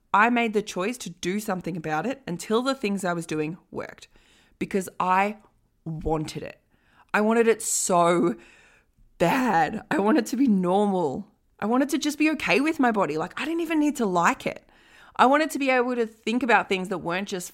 I made the choice to do something about it until the things I was doing worked because I wanted it. I wanted it so bad. I wanted it to be normal. I wanted to just be okay with my body. Like, I didn't even need to like it. I wanted to be able to think about things that weren't just